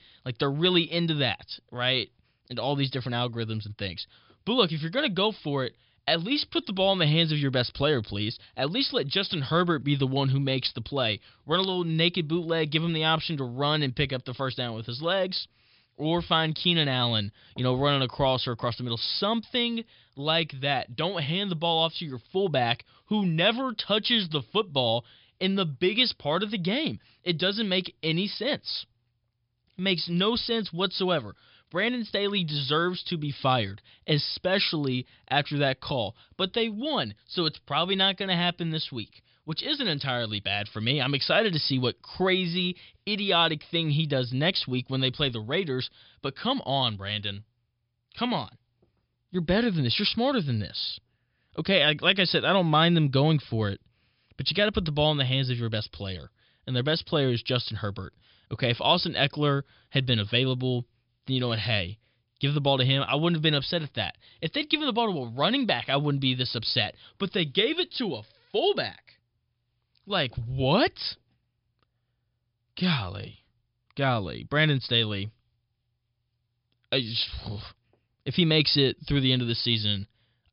like they're really into that, right? And all these different algorithms and things. But look, if you're gonna go for it. At least put the ball in the hands of your best player, please. At least let Justin Herbert be the one who makes the play. Run a little naked bootleg, give him the option to run and pick up the first down with his legs. Or find Keenan Allen, you know, running across or across the middle. Something like that. Don't hand the ball off to your fullback who never touches the football in the biggest part of the game. It doesn't make any sense. Makes no sense whatsoever. Brandon Staley deserves to be fired, especially after that call. But they won, so it's probably not going to happen this week, which isn't entirely bad for me. I'm excited to see what crazy, idiotic thing he does next week when they play the Raiders. But come on, Brandon. Come on. You're better than this. You're smarter than this. Okay, I, like I said, I don't mind them going for it, but you got to put the ball in the hands of your best player. And their best player is Justin Herbert. Okay, if Austin Eckler had been available. You know what? Hey, give the ball to him. I wouldn't have been upset at that. If they'd given the ball to a running back, I wouldn't be this upset. But they gave it to a fullback. Like, what? Golly. Golly. Brandon Staley. I just, if he makes it through the end of the season,